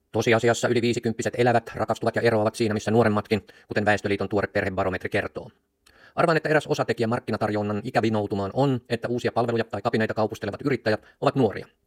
Tosiasiassa yli viisikymppiset elävät, rakastuvat ja eroavat siinä, missä nuoremmatkin, kuten Väestöliiton tuore perhebarometri kertoo. Arvaan, että eräs osatekijä markkinatarjonnan ikävinoutumaan on, että uusia palveluja tai kapineita kaupustelevat yrittäjät ovat nuoria.